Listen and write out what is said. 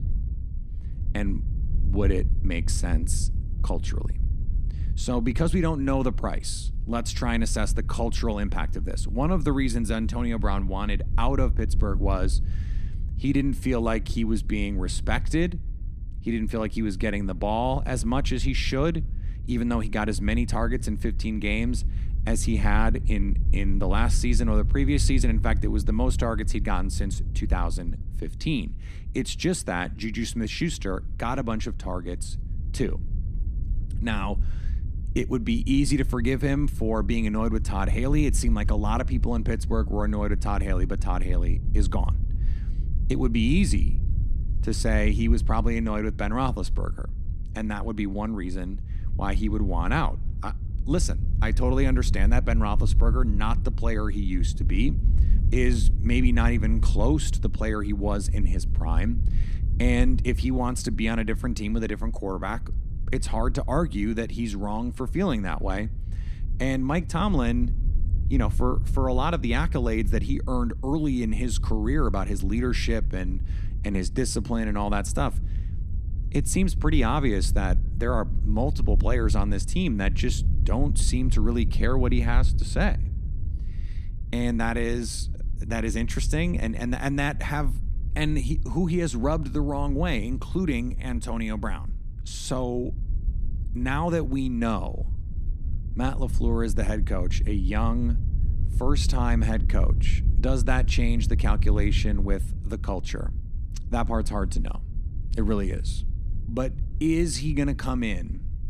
And would it make sense culturally? So, because we don't know the price, let's try and assess the cultural impact of this. One of the reasons Antonio Brown wanted out of Pittsburgh was he didn't feel like he was being respected. He didn't feel like he was getting the ball as much as he should, even though he got as many targets in 15 games. As he had in in the last season or the previous season. In fact, it was the most targets he'd gotten since 2015. It's just that Juju Smith Schuster got a bunch of targets too. Now, it would be easy to forgive him for being annoyed with Todd Haley. It seemed like a lot of people in Pittsburgh were annoyed with Todd Haley, but Todd Haley is gone. It would be easy to say he was probably annoyed with Ben Roethlisberger, and that would be one reason why he would want out. Listen, I totally understand that Ben Roethlisberger not the player he used to be is maybe not even close to the player he was in his prime, and if he wants to be on a different team with a different quarterback, it's hard to argue that he's wrong for feeling that way. And Mike Tomlin, you know, for for a lot of the accolades that he earned early in his career about his leadership and and his discipline and all that stuff, it seems pretty obvious that there are multiple players on this team that just don't seem to really care what he has to say, and that is that is interesting, and and, and that have and he, who he has rubbed the wrong way, including Antonio Brown. So now that we know Matt Lafleur is the head coach, a young first-time head coach, does that change the calculation with the culture? That part's hard to know. It really is. But is he going to come in?